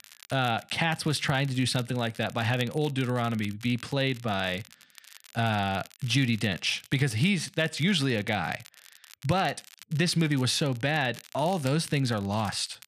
Uh, Katz was trying to do something like that by having Old Deuteronomy be played by uh, Judy Dench because he's that's usually a guy, but this movie was so bad, all those things are lost.